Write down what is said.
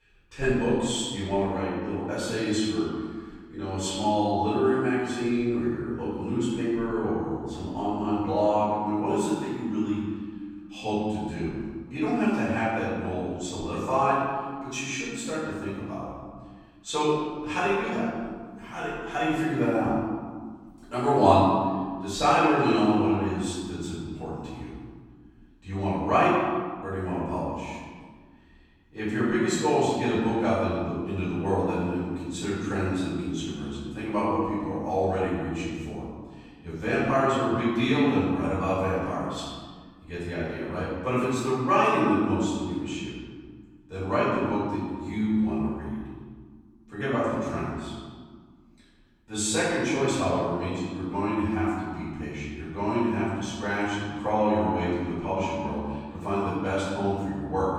10 books? Do you want to write little essays for? You know, a small literary magazine or your local newspaper or some online blog. I mean, what is it that you really hope to do? You don't have to have that goal solidified, but you should start to think about it. So, how do you do that? How do, how do you figure that out? Number one, decide early on what it is that's important to you. Do you want to write or do you want to publish? If your biggest goal is to get a book out into the, into the world, then consider trends and consumerism. Think about what people are already reaching for. If vampires are a big deal, then write about vampires. You get the idea, right? But if it's the writing that most interests you, then write the book that you want to read. Forget about the trends. The second choice, however, means that you're going to have to be patient. You're going to have to scratch and crawl your way through the publishing world to find the best home for your work.